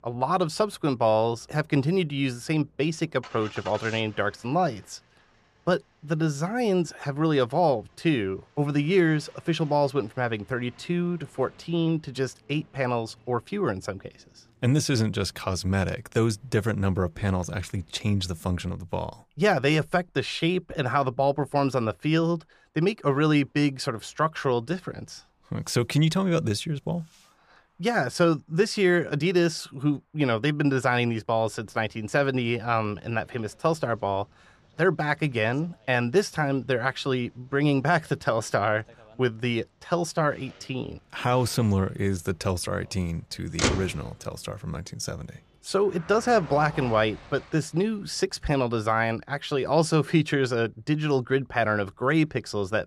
A lot of subsequent balls have continued to use the same basic approach of alternating darks and lights. But the designs have really evolved too. Over the years, official balls went from having 32 to 14 to just 8 panels or fewer in some cases. And this isn't just cosmetic. Those different number of panels actually change the function of the ball. Yeah, they affect the shape and how the ball performs on the field. They make a really big sort of structural difference. So can you tell me about this year's ball? Yeah, so this year Adidas, who, you know, they've been designing these balls since 1970 um in that famous Telstar ball. They're back again, and this time they're actually bringing back the Telstar with the Telstar 18. How similar is the Telstar 18 to the original Telstar from 1970? So, it does have black and white, but this new six-panel design actually also features a digital grid pattern of gray pixels that